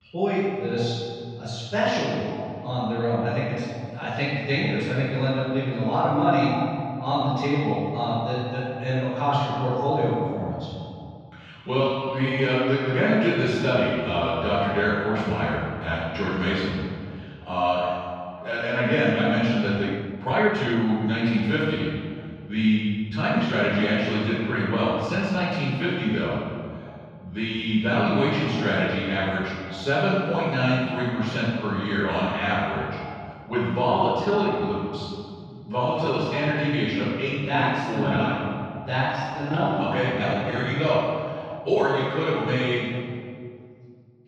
this, especially on their own. I think it's I think it's dangerous. I think you'll end up leaving a lot of money on the table uh, that, that and it'll cost your portfolio performance. Well, the uh, the, the guy who did this study, uh, Dr. Derek Horsemeyer at George Mason. Uh, and again i mentioned that the prior to 1950 the timing strategy actually did pretty well since 1950 though the valuation strategy averaged 7.93% per year on average with volatility with a volatility standard deviation of 8.49 that's the number. that's the number okay right? now here you go or you could have made